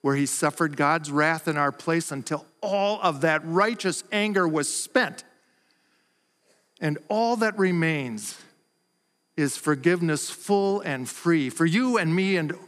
where He suffered God's wrath in our place until all of that righteous anger was spent. And all that remains is forgiveness, full and free for you and me and